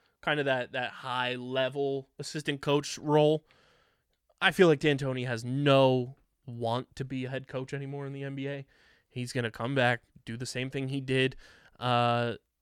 kind of that that high level assistant coach role, I feel like D'Antoni has no want to be a head coach anymore in the NBA. He's going to come back, do the same thing he did uh